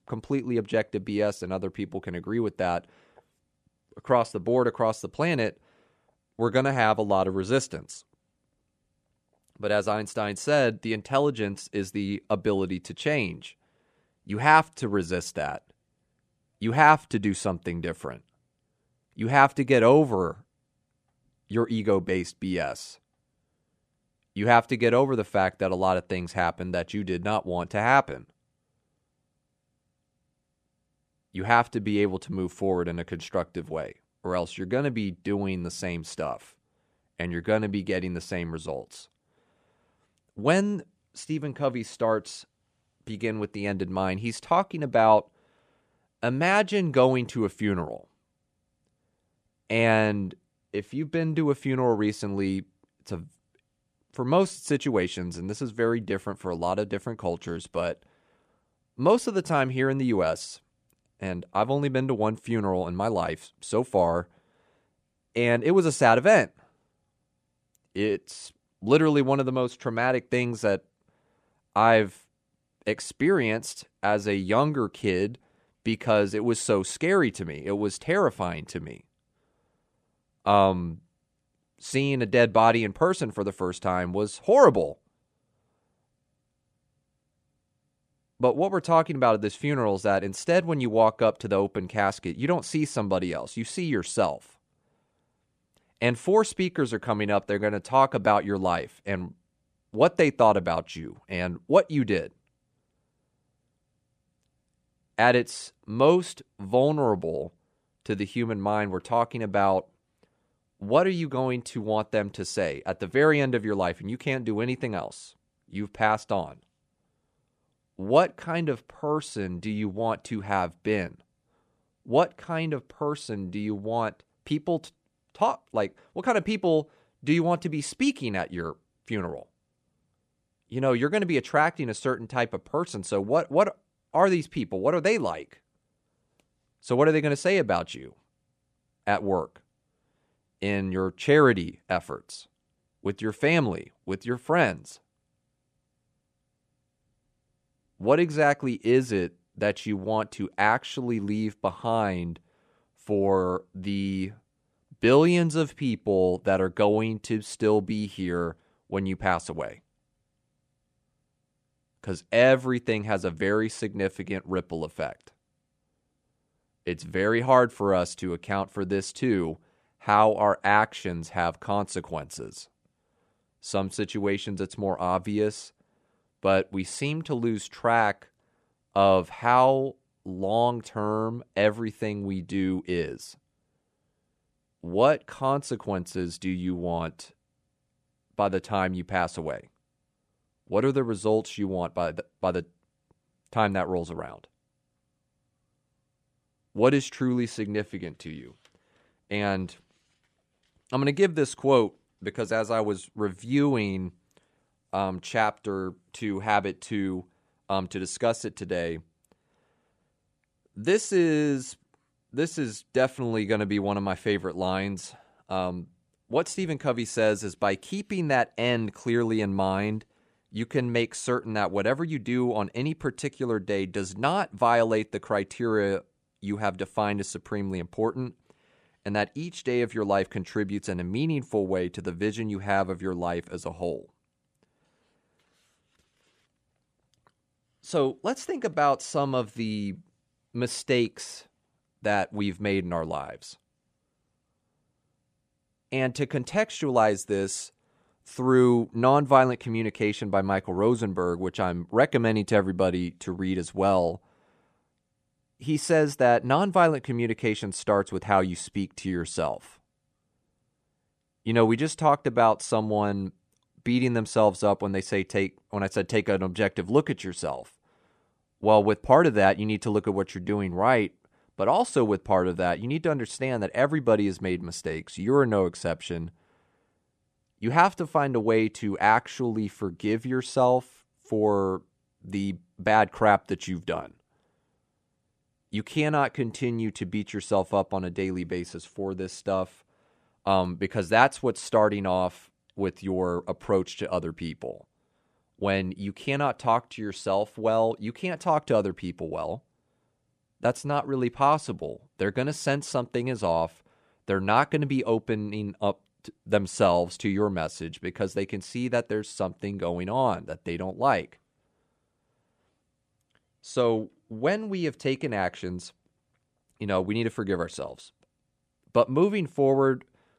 completely objective BS and other people can agree with that, across the board, across the planet, we're going to have a lot of resistance. But as Einstein said, the intelligence is the ability to change. You have to resist that. You have to do something different. You have to get over your ego based BS. You have to get over the fact that a lot of things happened that you did not want to happen. You have to be able to move forward in a constructive way, or else you're going to be doing the same stuff and you're going to be getting the same results. When Stephen Covey starts, begin with the end in mind, he's talking about. Imagine going to a funeral. And if you've been to a funeral recently, it's a, for most situations, and this is very different for a lot of different cultures, but most of the time here in the US, and I've only been to one funeral in my life so far, and it was a sad event. It's literally one of the most traumatic things that I've experienced as a younger kid, because it was so scary to me. It was terrifying to me. Um, seeing a dead body in person for the first time was horrible. But what we're talking about at this funeral is that instead, when you walk up to the open casket, you don't see somebody else, you see yourself. And four speakers are coming up. They're going to talk about your life and what they thought about you and what you did. At its most vulnerable to the human mind, we're talking about what are you going to want them to say at the very end of your life, and you can't do anything else, you've passed on. What kind of person do you want to have been? What kind of person do you want people to talk like? What kind of people do you want to be speaking at your funeral? You know, you're going to be attracting a certain type of person. So, what, what, are these people? What are they like? So, what are they going to say about you at work, in your charity efforts, with your family, with your friends? What exactly is it that you want to actually leave behind for the billions of people that are going to still be here when you pass away? Because everything has a very significant ripple effect. It's very hard for us to account for this too, how our actions have consequences. Some situations it's more obvious, but we seem to lose track of how long term everything we do is. What consequences do you want by the time you pass away? What are the results you want by the, by the time that rolls around? What is truly significant to you? And I'm going to give this quote because as I was reviewing um, chapter two, habit two, um, to discuss it today, this is, this is definitely going to be one of my favorite lines. Um, what Stephen Covey says is by keeping that end clearly in mind, you can make certain that whatever you do on any particular day does not violate the criteria you have defined as supremely important, and that each day of your life contributes in a meaningful way to the vision you have of your life as a whole. So let's think about some of the mistakes that we've made in our lives. And to contextualize this, Through nonviolent communication by Michael Rosenberg, which I'm recommending to everybody to read as well, he says that nonviolent communication starts with how you speak to yourself. You know, we just talked about someone beating themselves up when they say, Take, when I said, Take an objective look at yourself. Well, with part of that, you need to look at what you're doing right. But also with part of that, you need to understand that everybody has made mistakes, you're no exception. You have to find a way to actually forgive yourself for the bad crap that you've done. You cannot continue to beat yourself up on a daily basis for this stuff um, because that's what's starting off with your approach to other people. When you cannot talk to yourself well, you can't talk to other people well. That's not really possible. They're going to sense something is off, they're not going to be opening up themselves to your message because they can see that there's something going on that they don't like. So, when we have taken actions, you know, we need to forgive ourselves. But moving forward